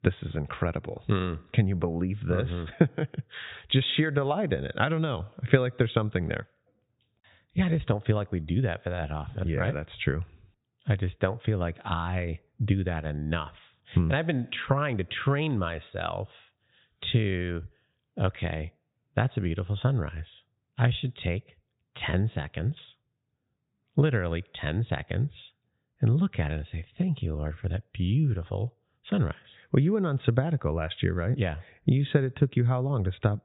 this is incredible. Mm. Can you believe this? Mm-hmm. just sheer delight in it. I don't know. I feel like there's something there. Yeah, I just don't feel like we do that for that often. Yeah, right? that's true. I just don't feel like I do that enough. Mm. And I've been trying to train myself to, okay, that's a beautiful sunrise. I should take. 10 seconds literally 10 seconds and look at it and say thank you lord for that beautiful sunrise well you went on sabbatical last year right yeah you said it took you how long to stop